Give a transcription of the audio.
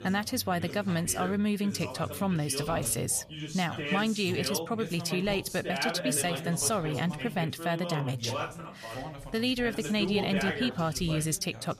and that is why the governments are removing TikTok from those devices. Now, mind you, it is probably too late, but better to be safe than sorry and prevent further damage. The leader of the Canadian NDP party uses TikTok